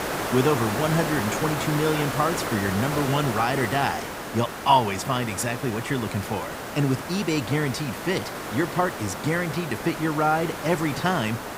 With over 122 million parts for your number one ride or die, you'll always find exactly what you're looking for. And with eBay Guaranteed Fit, your part is guaranteed to fit your ride every time